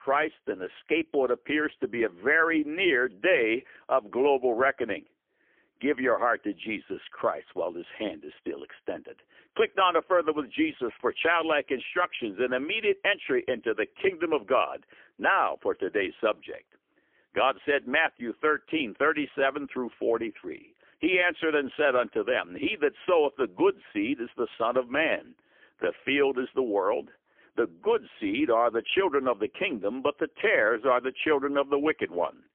and escape what appears to be a very near day of global reckoning. Give your heart to Jesus Christ while his hand is still extended. Click on to further with Jesus for childlike instructions and immediate entry into the kingdom of God. Now for today's subject. God said Matthew thirteen, thirty-seven through forty-three, He answered and said unto them, He that soweth the good seed is the Son of Man, the field is the world. The good seed are the children of the kingdom, but the tares are the children of the wicked one.